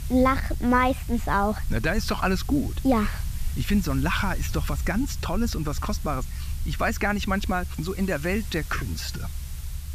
lacht meistens auch. Na, da ist doch alles gut. Ja. Ich finde, so ein Lacher ist doch was ganz Tolles und was Kostbares. Ich weiß gar nicht, manchmal so in der Welt der Künste